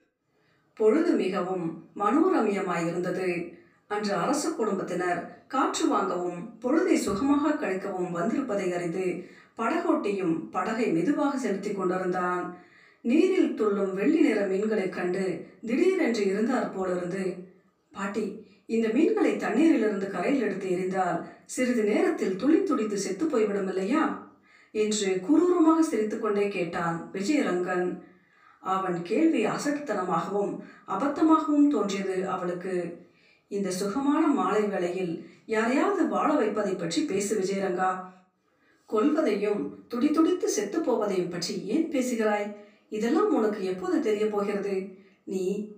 பொழுது மிகவும் மனோரமியமாயிருந்தது அன்ற அரச குடும்பத்தினர் காற்று வாங்கவும் பொழுதை சுகமாக கழிக்கவும் வந்திருப்பதை அறிந்து படகோட்டியும் படகை மெதுவாக செலுத்தி கொண்டிருந்தான் நீரில் துள்ளும் வெள்ளி நிற மீன்களைக் கண்டு திடீரென்று இருந்தாற்போலிருந்து பாட்டி இந்த மீன்களை தண்ணீரிலிருந்து கரையில் எடுத்து எரிந்தால் சிறிது நேரத்தில் துளி துடித்து போய்விடும் இல்லையா என்று குரூரமாக சிரித்து கொண்டே கேட்டான் விஜயரங்கன் அவன் கேள்வி அசட்டுத்தனமாகவும் அபத்தமாகவும் தோன்றியது அவளுக்கு இந்த சுகமான மாலை வேளையில் யாரையாவது வாழ வைப்பதைப் பற்றி பேசு விஜயரங்கா கொல்வதையும் துடித்துடித்து போவதையும் பற்றி ஏன் பேசுகிறாய் இதெல்லாம் உனக்கு எப்போது தெரிய போகிறது நீ